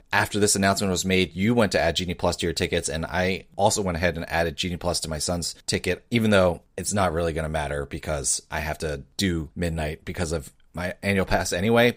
after this announcement was made, you went to add Genie Plus to your tickets, and I also went ahead and added Genie Plus to my son's ticket, even though it's not really going to matter because I have to do midnight because of. My annual pass, anyway.